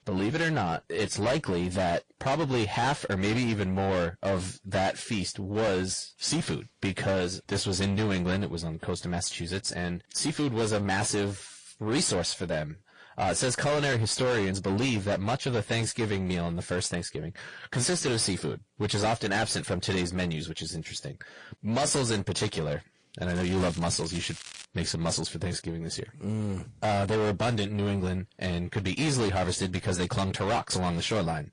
believe it or not, it's likely that probably half or maybe even more of that feast was seafood because this was in New England, it was on the coast of Massachusetts, and seafood was a massive resource for them. Uh, it says culinary historians believe that much of the Thanksgiving meal in the first Thanksgiving consisted of seafood, which is often absent from today's menus, which is interesting. Mussels, in particular, and I know you love mussels, you should make some mussels for Thanksgiving this year. Mm. Uh, they were abundant in New England and could be easily harvested because they clung to rocks along the shoreline.